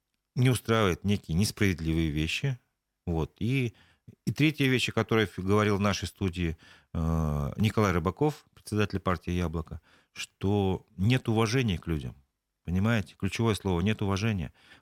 не устраивают некие несправедливые вещи. Вот. И и третья вещь, о которой говорил в нашей студии Николай Рыбаков, председатель партии «Яблоко», что нет уважения к людям. Понимаете? Ключевое слово – нет уважения.